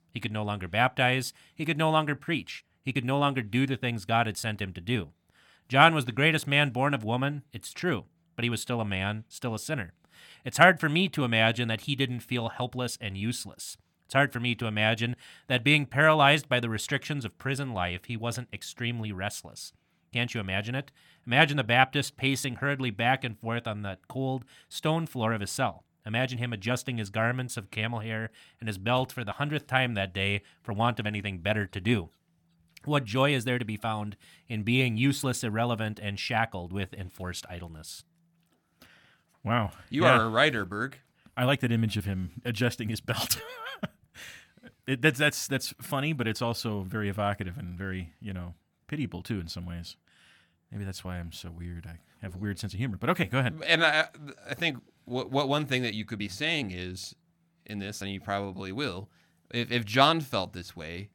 He could no longer baptize. He could no longer preach. He could no longer do the things God had sent him to do. John was the greatest man born of woman. It's true, but he was still a man, still a sinner. It's hard for me to imagine that he didn't feel helpless and useless. It's hard for me to imagine that being paralyzed by the restrictions of prison life, he wasn't extremely restless. Can't you imagine it? Imagine the Baptist pacing hurriedly back and forth on the cold, stone floor of his cell. Imagine him adjusting his garments of camel hair and his belt for the 100th time that day for want of anything better to do. What joy is there to be found in being useless, irrelevant and shackled with enforced idleness? Wow. You yeah. are a writer, Berg. I like that image of him adjusting his belt. it, that's that's that's funny, but it's also very evocative and very, you know, pitiable too in some ways. Maybe that's why I'm so weird. I have a weird sense of humor. But okay, go ahead. And I I think what, what one thing that you could be saying is in this, and you probably will, if, if John felt this way,